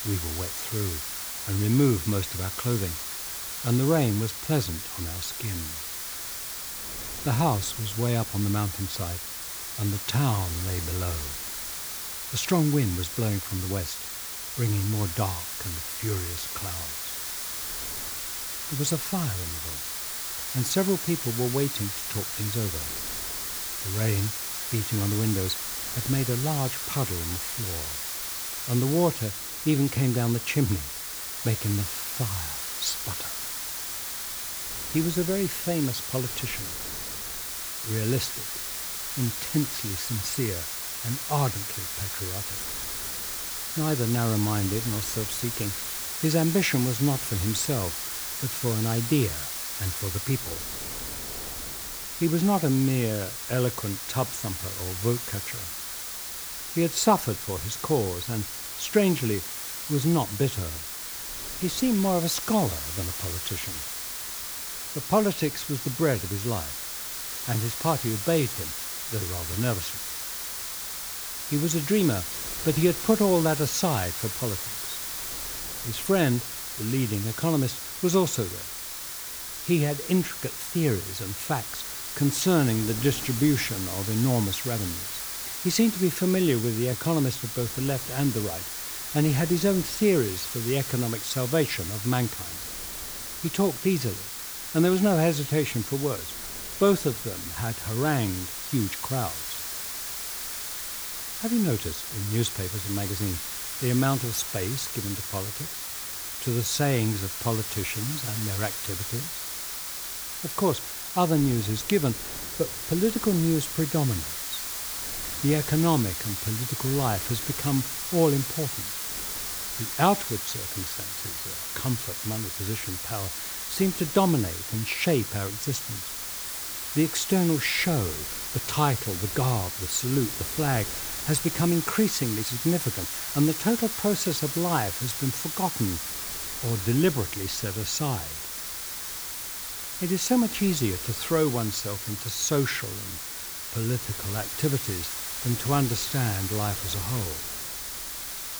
We were wet through and removed most of our clothing, and the rain was pleasant on our skin. The house was way up on the mountainside, and the town lay below. A strong wind was blowing from the west, bringing more dark and furious clouds. There was a fire in the room, and several people were waiting to talk things over. The rain, Beating on the windows, had made a large puddle on the floor, and the water even came down the chimney, making the fire sputter. He was a very famous politician, realistic, intensely sincere, and ardently patriotic. Neither narrow minded nor self seeking, his ambition was not for himself, but for an idea and for the people. He was not a mere eloquent tub thumper or vote catcher. He had suffered for his cause and, strangely, was not bitter. He seemed more of a scholar than a politician. But politics was the bread of his life, and his party obeyed him, though rather nervously. He was a dreamer, but he had put all that aside for politics. His friend, the leading economist, was also there. He had intricate theories and facts concerning the distribution of enormous revenues. He seemed to be familiar with the economists of both the left and the right, and he had his own theories for the economic salvation of mankind. He talked easily, and there was no hesitation for words. Both of them had harangued huge crowds. Have you noticed in newspapers and magazines the amount of space given to politics, to the sayings of politicians and their activities? Of course, other news is given, but political news predominates. The economic and political life has become all-important. The outward circumstances uh, – comfort, money, position, power – seem to dominate and shape our existence. The external show – the title, the garb, the salute, the flag – has become increasingly significant, and the total process of life has been forgotten or deliberately set aside. It is so much easier to throw oneself into social and political activities than to understand life as a whole.